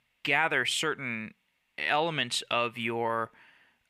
gather certain elements of your